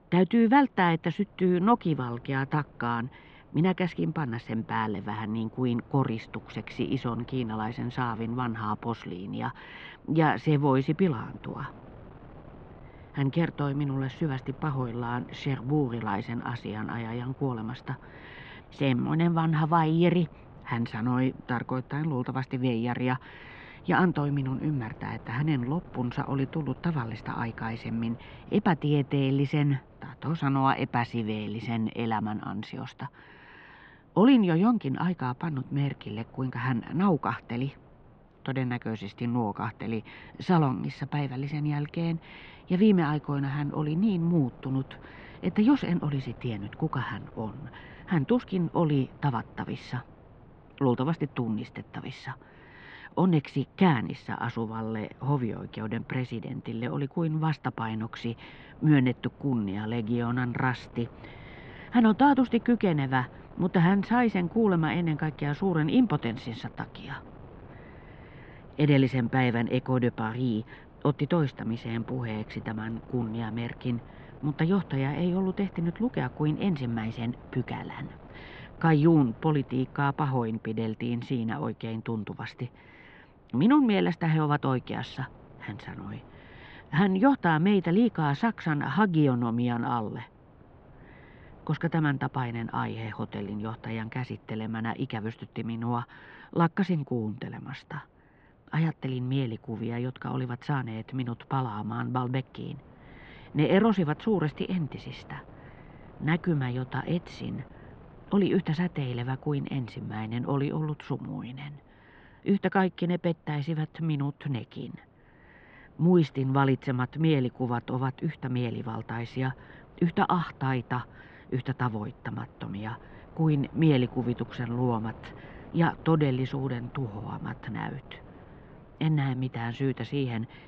täytyy välttää että syttyy nokivalkea takkaan minä käskin panna sen päälle vähän niin kuin koristukseksi ison kiinalaisen saavin vanhaa posliinia ja se voisi pilaantua hän kertoi minulle syvästi pahoillaan sherburilaisen asianajajan kuolemasta semmoinen vanha vaieri hän sanoi tarkoittain luultavasti veijaria ja antoi minun ymmärtää että hänen loppunsa oli tullut tavallista aikaisemmin epätieteellisen tahtoo sanoa epäsiveellisen elämän ansiosta. Olin jo jonkin aikaa pannut merkille, kuinka hän naukahteli, todennäköisesti nuokahteli salongissa päivällisen jälkeen, ja viime aikoina hän oli niin muuttunut, että jos en olisi tiennyt, kuka hän on, hän tuskin oli tavattavissa, luultavasti tunnistettavissa. Onneksi käännissä asuvalle hovioikeuden presidentille oli kuin vastapainoksi myönnetty kunnia legionan rasti. Hän on taatusti kykenevä, mutta hän sai sen kuulema ennen kaikkea suuren impotenssinsa takia edellisen päivän Eco de Paris otti toistamiseen puheeksi tämän kunniamerkin, mutta johtaja ei ollut ehtinyt lukea kuin ensimmäisen pykälän. Kaijun politiikkaa pahoin pideltiin siinä oikein tuntuvasti. Minun mielestä he ovat oikeassa, hän sanoi. Hän johtaa meitä liikaa Saksan hagionomian alle. Koska tämän tapainen aihe hotellin johtajan käsittelemänä ikävystytti minua, lakkasin kuuntelemasta. Ajattelin mielikuvia, jotka olivat saaneet minut palaamaan Balbekkiin. Ne erosivat suuresti entisistä. Näkymä, jota etsin, oli yhtä säteilevä kuin ensimmäinen, oli ollut sumuinen. Yhtä kaikki ne pettäisivät minut nekin. Muistin valitsemat mielikuvat ovat yhtä mielivaltaisia, yhtä ahtaita, yhtä tavoittamattomia kuin mielikuvituksen luomat ja todellisuuden tuhoamat näyt. En näe mitään syytä siihen,